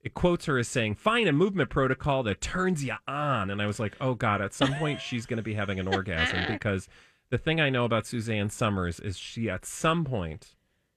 it quotes her as saying, find a movement protocol that turns you on. And I was like, oh God, at some point she's going to be having an orgasm because the thing I know about Suzanne Summers is she at some point